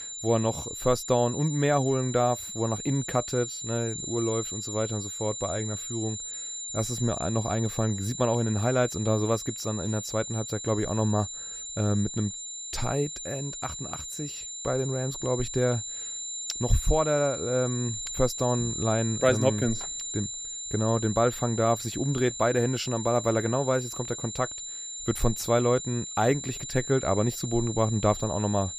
wo er noch First Down und mehr holen darf, wo er nach innen cuttet, ne, Uhr läuft und so weiter und so fort bei eigener Führung. Das ist mir noch eingefallen. Sieht man auch in den Highlights und da sowas gibt es dann in der zweiten Halbzeit, glaube ich, auch nochmal äh, mit einem Tight End 88 bei den Rams, glaube ich, der... Noch vor der ähm, First Down-Line. Bryson ähm, Hopkins. Den, genau, den Ball fangen darf, sich umdreht, beide Hände schon am Ball, weil er genau weiß, jetzt kommt der Kontakt, wird von zwei Leuten eigentlich getackelt, aber nicht zu Boden gebracht und darf dann auch nochmal